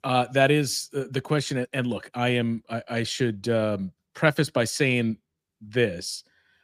Uh, that is the question. And look, I am, I, I should um, preface by saying this.